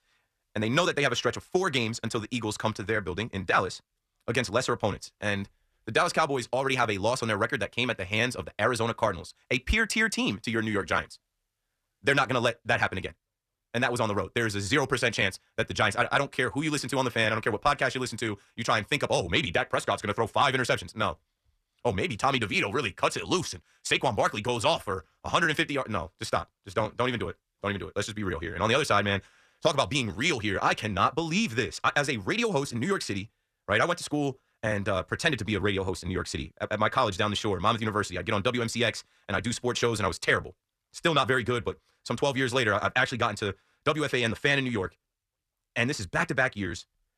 And they know that they have a stretch of four games until the Eagles come to their building in Dallas against lesser opponents. And the Dallas Cowboys already have a loss on their record that came at the hands of the Arizona Cardinals, a peer tier team to your New York Giants. They're not going to let that happen again. And that was on the road. There is a 0% chance that the Giants, I, I don't care who you listen to on the fan, I don't care what podcast you listen to. You try and think up, oh, maybe Dak Prescott's gonna throw five interceptions. No, oh, maybe Tommy DeVito really cuts it loose and Saquon Barkley goes off for hundred and fifty yards. No, just stop. Just don't, don't even do it. Don't even do it. Let's just be real here. And on the other side, man, talk about being real here. I cannot believe this. I, as a radio host in New York City, right? I went to school. And uh, pretended to be a radio host in New York City at, at my college down the shore, Monmouth University. I'd get on WMCX and I'd do sports shows, and I was terrible. Still not very good, but some 12 years later, I've actually gotten to WFAN, the fan in New York. And this is back to back years